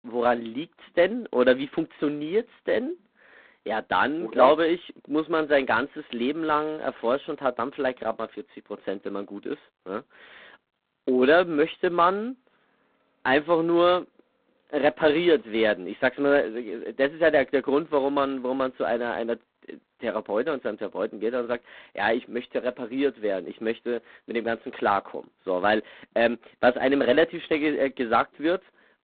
woran liegt es denn oder wie funktioniert es denn? Ja, dann glaube ich, muss man sein ganzes Leben lang erforschen und hat dann vielleicht gerade mal 40%, Prozent, wenn man gut ist. Ne? Oder möchte man einfach nur repariert werden? Ich sag's mal Das ist ja der, der Grund, warum man, warum man zu einer, einer Therapeuten und seinem Therapeuten geht dann sagt, ja, ich möchte repariert werden. Ich möchte mit dem Ganzen klarkommen. So, weil, ähm, was einem relativ schnell g- gesagt wird,